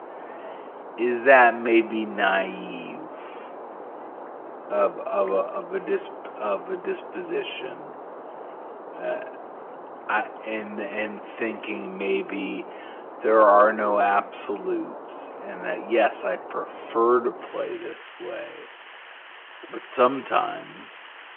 is that maybe naive of, of, of a of a, disp- of a disposition uh, I, and and thinking maybe there are no absolutes and that yes I prefer to play this way but sometimes